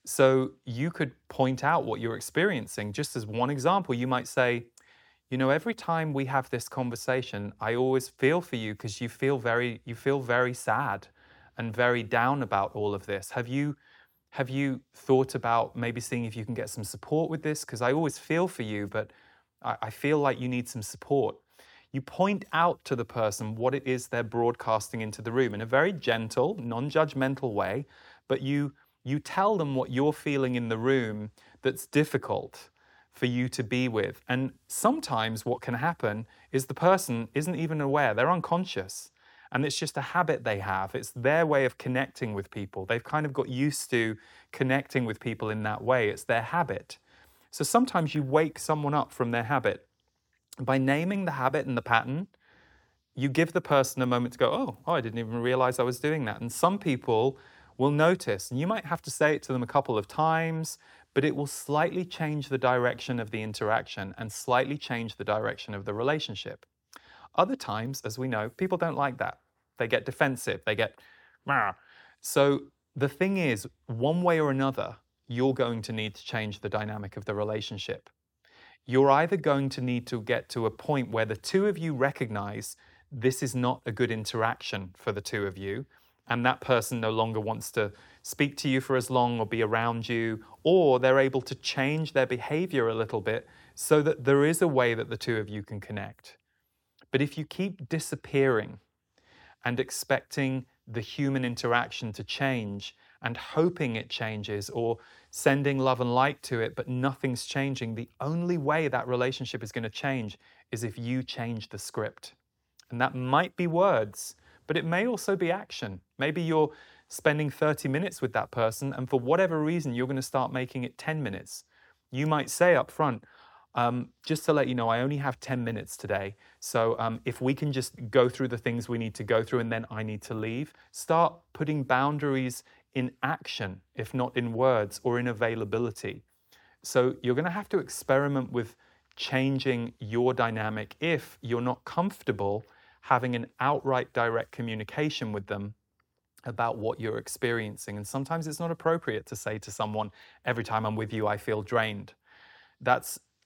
so you could point out what you're experiencing just as one example you might say you know every time we have this conversation i always feel for you because you feel very you feel very sad and very down about all of this have you have you thought about maybe seeing if you can get some support with this because i always feel for you but I, I feel like you need some support you point out to the person what it is they're broadcasting into the room in a very gentle non-judgmental way but you you tell them what you're feeling in the room that's difficult for you to be with. And sometimes what can happen is the person isn't even aware. They're unconscious. And it's just a habit they have. It's their way of connecting with people. They've kind of got used to connecting with people in that way. It's their habit. So sometimes you wake someone up from their habit. By naming the habit and the pattern, you give the person a moment to go, oh, oh I didn't even realize I was doing that. And some people, will notice, and you might have to say it to them a couple of times, but it will slightly change the direction of the interaction and slightly change the direction of the relationship. Other times, as we know, people don't like that. They get defensive, they get So the thing is, one way or another, you're going to need to change the dynamic of the relationship. You're either going to need to get to a point where the two of you recognize this is not a good interaction for the two of you, and that person no longer wants to speak to you for as long or be around you, or they're able to change their behavior a little bit so that there is a way that the two of you can connect. But if you keep disappearing and expecting the human interaction to change and hoping it changes or sending love and light to it, but nothing's changing, the only way that relationship is going to change is if you change the script. And that might be words. But it may also be action. Maybe you're spending 30 minutes with that person, and for whatever reason, you're going to start making it 10 minutes. You might say up front, um, just to let you know, I only have 10 minutes today. So um, if we can just go through the things we need to go through and then I need to leave, start putting boundaries in action, if not in words or in availability. So you're going to have to experiment with changing your dynamic if you're not comfortable. Having an outright direct communication with them about what you're experiencing. And sometimes it's not appropriate to say to someone, Every time I'm with you, I feel drained. That's